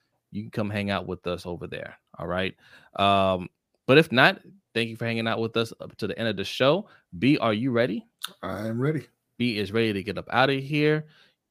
You can come hang out with us over there. All right? Um, but if not, thank you for hanging out with us up to the end of the show. B, are you ready? I am ready. B is ready to get up out of here.